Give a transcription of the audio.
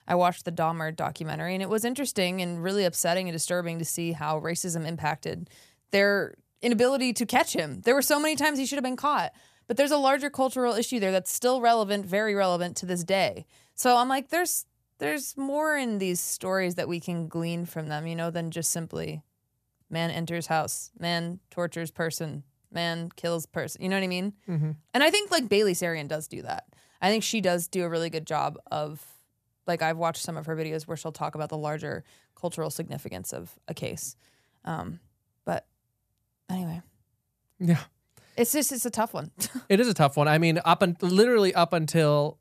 i watched the Dahmer documentary and it was interesting and really upsetting and disturbing to see how racism impacted their inability to catch him there were so many times he should have been caught but there's a larger cultural issue there that's still relevant very relevant to this day so i'm like there's there's more in these stories that we can glean from them, you know, than just simply man enters house, man tortures person, man kills person. You know what I mean? Mm-hmm. And I think like Bailey Sarian does do that. I think she does do a really good job of like I've watched some of her videos where she'll talk about the larger cultural significance of a case. Um, but anyway, yeah, it's just it's a tough one. it is a tough one. I mean, up and un- literally up until.